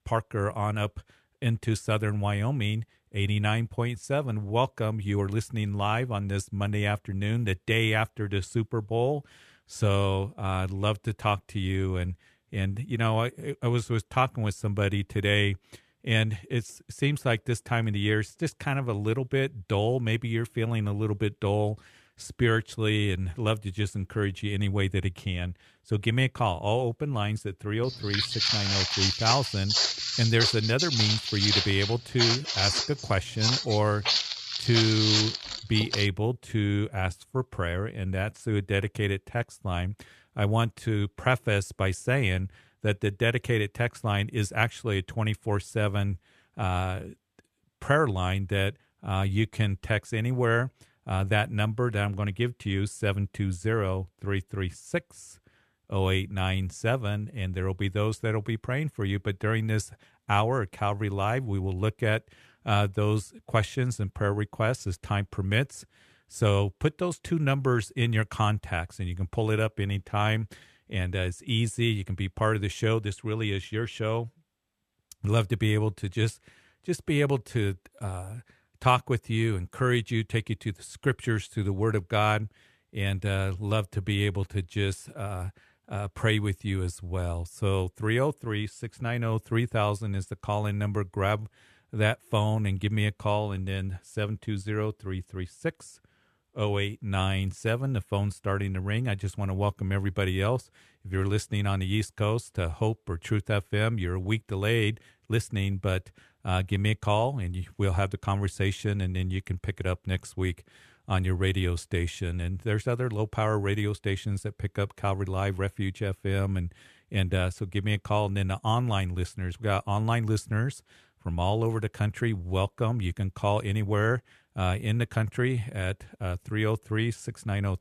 Parker on up into southern wyoming 89.7 welcome you are listening live on this monday afternoon the day after the super bowl so uh, i'd love to talk to you and and you know i, I was, was talking with somebody today and it seems like this time of the year it's just kind of a little bit dull maybe you're feeling a little bit dull spiritually and love to just encourage you any way that i can so give me a call all open lines at 303-690-3000 and there's another means for you to be able to ask a question or to be able to ask for prayer and that's through a dedicated text line i want to preface by saying that the dedicated text line is actually a 24 uh, 7 prayer line that uh, you can text anywhere uh, that number that i'm going to give to you 720 336 Oh eight nine seven, and there will be those that will be praying for you, but during this hour at Calvary Live, we will look at uh, those questions and prayer requests as time permits, so put those two numbers in your contacts and you can pull it up anytime and uh, it's easy, you can be part of the show. This really is your show. I'd love to be able to just just be able to uh, talk with you, encourage you, take you to the scriptures to the Word of God, and uh, love to be able to just uh uh, pray with you as well. So, 303 690 3000 is the call in number. Grab that phone and give me a call. And then 720 336 0897. The phone's starting to ring. I just want to welcome everybody else. If you're listening on the East Coast to Hope or Truth FM, you're a week delayed listening, but uh, give me a call and we'll have the conversation and then you can pick it up next week on your radio station and there's other low power radio stations that pick up calvary live refuge fm and and uh, so give me a call and then the online listeners we got online listeners from all over the country welcome you can call anywhere uh, in the country at uh,